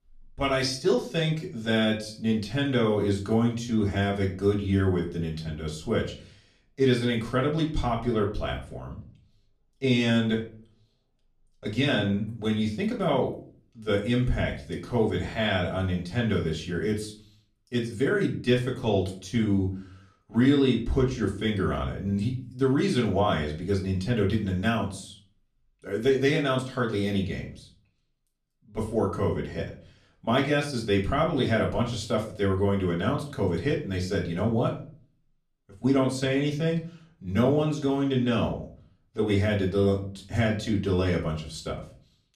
But I still think that Nintendo is going to have a good year with the Nintendo Switch. It is an incredibly popular platform. And. Again, when you think about the impact that COVID had on Nintendo this year, it's, it's very difficult to really put your finger on it. And he, the reason why is because Nintendo didn't announce, they, they announced hardly any games before COVID hit. My guess is they probably had a bunch of stuff that they were going to announce, COVID hit, and they said, you know what? If we don't say anything, no one's going to know that we had to del- had to delay a bunch of stuff